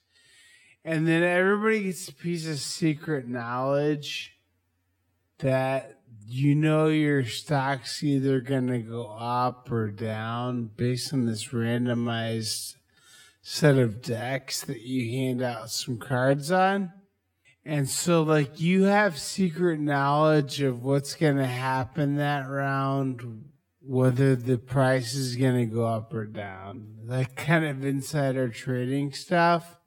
and then everybody gets a piece of secret knowledge that you know your stock's either going to go up or down based on this randomized set of decks that you hand out some cards on. And so like, you have secret knowledge of what's going to happen that round, whether the price is going to go up or down. That kind of insider trading stuff.